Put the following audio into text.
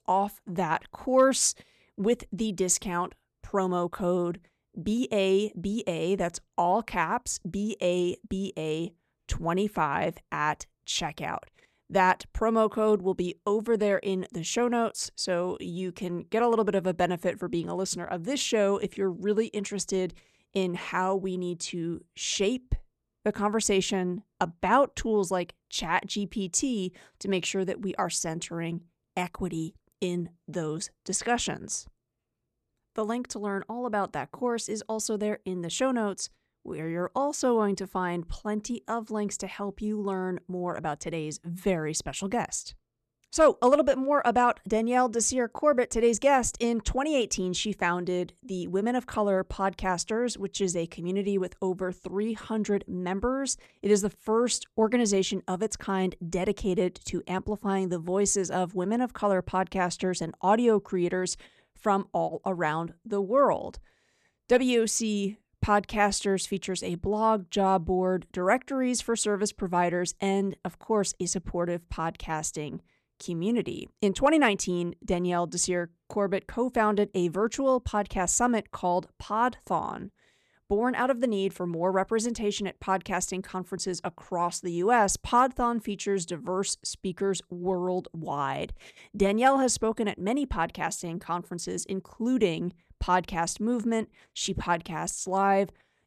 off that course with the discount promo code baba that's all caps baba25 at checkout that promo code will be over there in the show notes so you can get a little bit of a benefit for being a listener of this show if you're really interested in how we need to shape the conversation about tools like ChatGPT to make sure that we are centering equity in those discussions the link to learn all about that course is also there in the show notes where you're also going to find plenty of links to help you learn more about today's very special guest. So a little bit more about Danielle Desir Corbett, today's guest. In 2018, she founded the Women of Color Podcasters, which is a community with over 300 members. It is the first organization of its kind dedicated to amplifying the voices of women of color podcasters and audio creators from all around the world. W.C., Podcasters features a blog, job board, directories for service providers, and of course, a supportive podcasting community. In 2019, Danielle Desir Corbett co-founded a virtual podcast summit called Podthon. Born out of the need for more representation at podcasting conferences across the US, Podthon features diverse speakers worldwide. Danielle has spoken at many podcasting conferences, including Podcast Movement, She Podcasts Live,